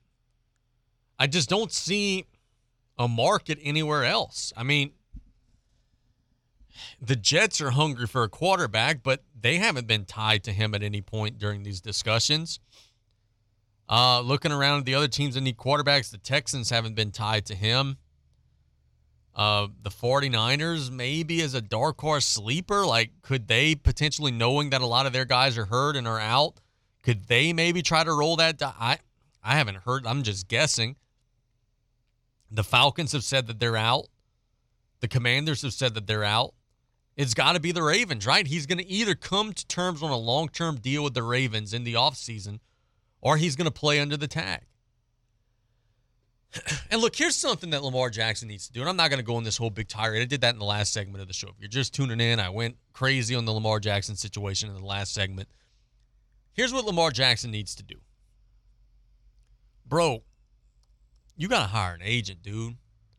I just don't see a market anywhere else. I mean, the Jets are hungry for a quarterback, but they haven't been tied to him at any point during these discussions. Uh, looking around at the other teams that need quarterbacks, the Texans haven't been tied to him. Uh, the 49ers, maybe as a dark horse sleeper, like could they potentially knowing that a lot of their guys are hurt and are out, could they maybe try to roll that? I, I haven't heard. I'm just guessing. The Falcons have said that they're out, the Commanders have said that they're out. It's got to be the Ravens, right? He's going to either come to terms on a long term deal with the Ravens in the offseason or he's going to play under the tag. and look, here's something that Lamar Jackson needs to do. And I'm not going to go in this whole big tirade. I did that in the last segment of the show. If you're just tuning in, I went crazy on the Lamar Jackson situation in the last segment. Here's what Lamar Jackson needs to do. Bro, you got to hire an agent, dude.